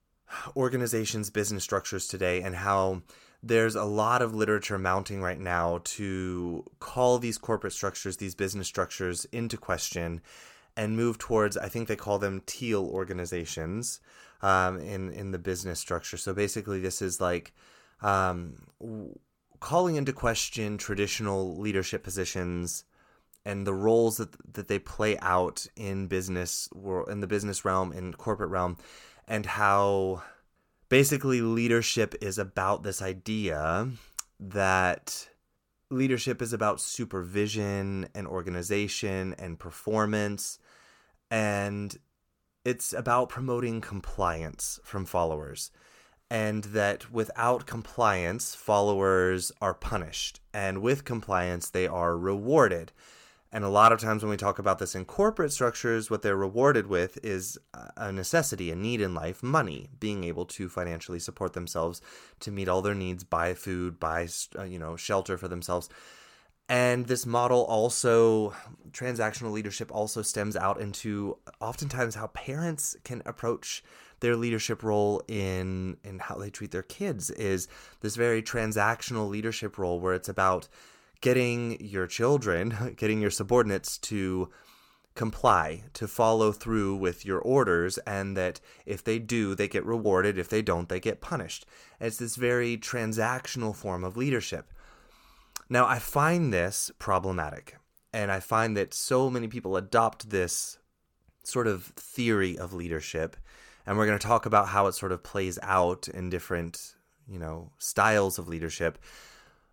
organizations business structures today and how there's a lot of literature mounting right now to call these corporate structures these business structures into question and move towards i think they call them teal organizations um, in in the business structure, so basically this is like um, w- calling into question traditional leadership positions and the roles that th- that they play out in business world in the business realm in corporate realm, and how basically leadership is about this idea that leadership is about supervision and organization and performance and it's about promoting compliance from followers and that without compliance followers are punished and with compliance they are rewarded and a lot of times when we talk about this in corporate structures what they're rewarded with is a necessity a need in life money being able to financially support themselves to meet all their needs buy food buy you know shelter for themselves and this model also, transactional leadership also stems out into oftentimes how parents can approach their leadership role in, in how they treat their kids is this very transactional leadership role where it's about getting your children, getting your subordinates to comply, to follow through with your orders, and that if they do, they get rewarded. If they don't, they get punished. And it's this very transactional form of leadership. Now I find this problematic and I find that so many people adopt this sort of theory of leadership and we're going to talk about how it sort of plays out in different you know styles of leadership